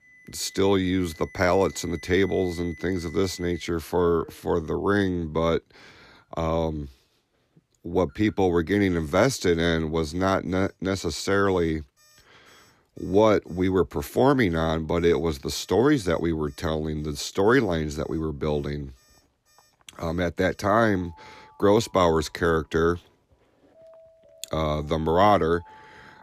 still use the pallets and the tables and things of this nature for, for the ring, but um, what people were getting invested in was not ne- necessarily what we were performing on, but it was the stories that we were telling, the storylines that we were building. Um, at that time, Grossbauer's character, uh, the Marauder,